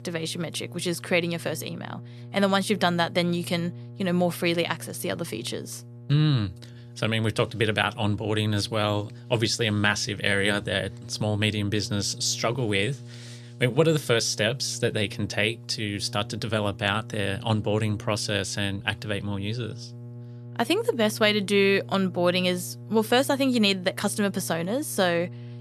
metric which is creating your first email and then once you've done that then you can you know more freely access the other features mm. so i mean we've talked a bit about onboarding as well obviously a massive area yeah. that small medium business struggle with I mean, what are the first steps that they can take to start to develop out their onboarding process and activate more users i think the best way to do onboarding is well first i think you need that customer personas so